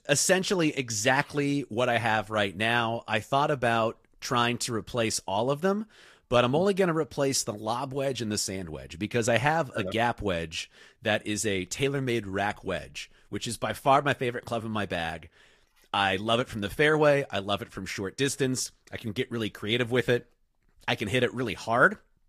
essentially exactly what I have right now. I thought about trying to replace all of them, but I'm only gonna replace the lob wedge and the sand wedge because I have a gap wedge that is a tailor-made rack wedge, which is by far my favorite club in my bag. I love it from the fairway, I love it from short distance, I can get really creative with it, I can hit it really hard,